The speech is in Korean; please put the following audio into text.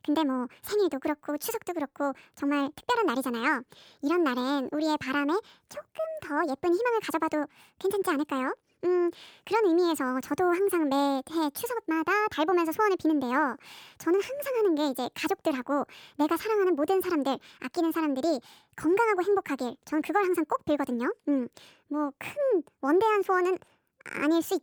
근데 뭐 생일도 그렇고 추석도 그렇고 정말 특별한 날이잖아요. 이런 날엔 우리의 바람에 조금 더 예쁜 희망을 가져봐도 괜찮지 않을까요? 음, 그런 의미에서 저도 항상 매해 추석마다 달 보면서 소원을 비는데요. 저는 항상 하는 게 이제 가족들하고 내가 사랑하는 모든 사람들 아끼는 사람들이 건강하고 행복하길 저는 그걸 항상 꼭 빌거든요. 음뭐큰 원대한 소원은 아닐 수